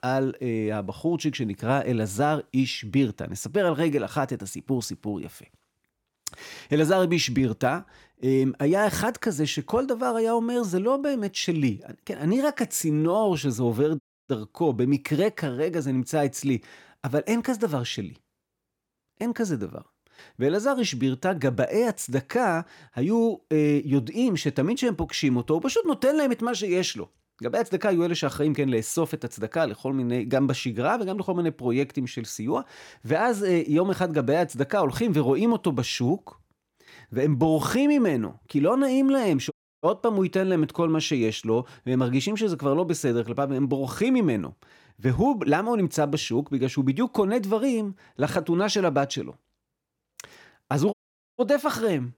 על אה, הבחורצ'יק שנקרא אלעזר איש בירתא. נספר על רגל אחת את הסיפור, סיפור יפה. אלעזר איש בירתא, אה, היה אחד כזה שכל דבר היה אומר, זה לא באמת שלי. אני, כן, אני רק הצינור שזה עובר דרכו, במקרה כרגע זה נמצא אצלי. אבל אין כזה דבר שלי, אין כזה דבר. ואלעזריש בירתה, גבאי הצדקה היו אה, יודעים שתמיד כשהם פוגשים אותו, הוא פשוט נותן להם את מה שיש לו. גבאי הצדקה היו אלה שאחראים, כן, לאסוף את הצדקה לכל מיני, גם בשגרה וגם לכל מיני פרויקטים של סיוע. ואז אה, יום אחד גבאי הצדקה הולכים ורואים אותו בשוק, והם בורחים ממנו, כי לא נעים להם שעוד פעם הוא ייתן להם את כל מה שיש לו, והם מרגישים שזה כבר לא בסדר כלפיו, והם בורחים ממנו. והוא, למה הוא נמצא בשוק? בגלל שהוא בדיוק קונה דברים לחתונה של הבת שלו. אז הוא רודף אחריהם,